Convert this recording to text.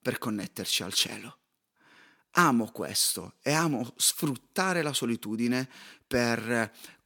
per connetterci al cielo. Amo questo e amo sfruttare la solitudine per